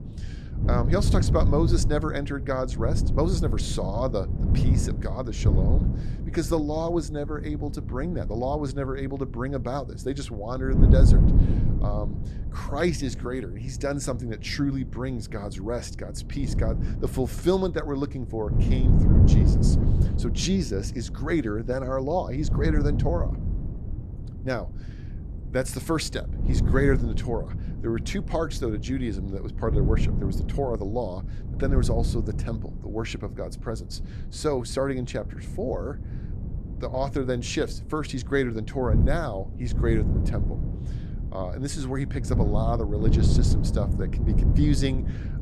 Um, he also talks about Moses never entered God's rest. Moses never saw the, the peace of God, the shalom, because the law was never able to bring that. The law was never able to bring about this. They just wandered in the desert. Um, Christ is greater, and He's done something that truly brings God's rest, God's peace, God—the fulfillment that we're looking for—came through Jesus. So Jesus is greater than our law; He's greater than Torah. Now, that's the first step. He's greater than the Torah. There were two parts, though, to Judaism that was part of their worship. There was the Torah, the law, but then there was also the temple, the worship of God's presence. So, starting in chapter four, the author then shifts. First, He's greater than Torah. Now, He's greater than the temple. Uh, and this is where he picks up a lot of the religious system stuff that can be confusing